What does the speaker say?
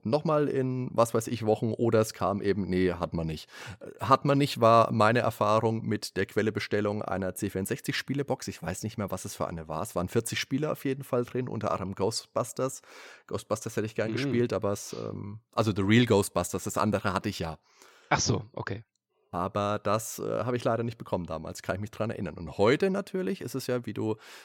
nochmal in, was weiß ich, Wochen. Oder es kam eben, nee, hat man nicht. Hat man nicht war meine Erfahrung mit der Quellebestellung einer C64-Spielebox. Ich weiß nicht mehr, was es für eine war. Es waren 40 Spiele auf jeden Fall drin, unter anderem Ghostbusters. Ghostbusters hätte ich gerne mhm. gespielt, aber es, ähm, also The Real Ghostbusters, das andere hatte ich ja. Ach so, okay. Aber das äh, habe ich leider nicht bekommen damals, kann ich mich daran erinnern. Und heute natürlich ist es ja, wie du